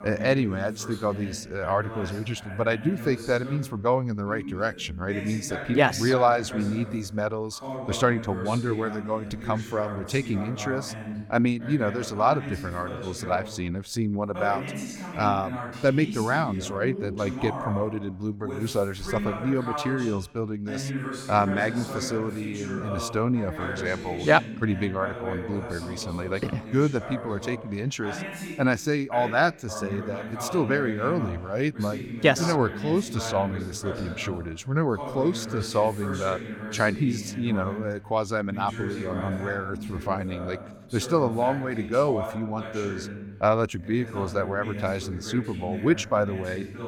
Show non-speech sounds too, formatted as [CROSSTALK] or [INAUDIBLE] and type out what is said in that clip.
anyway i just think all these uh, articles are interesting but i do think that it means we're going in the right direction right it means that people yes. realize we need these metals they're starting to wonder where they're going to come from they're taking interest I mean, you know, there's a lot of different articles that I've seen. I've seen one about um, that make the rounds, right? That like get promoted in Bloomberg newsletters and stuff like Neo Materials building this uh, magnet facility in, in Estonia, for example. Yeah. Pretty big article on Bloomberg recently. Like, [LAUGHS] good that people are taking the interest. And I say all that to say that it's still very early, right? Like, yes. We're nowhere close to solving this lithium shortage. We're nowhere close to solving the Chinese, you know, quasi monopoly on, on rare earth refining. Like, there's still a long way to go if you want those electric vehicles that were advertised in the Super Bowl, which, by the way, uh,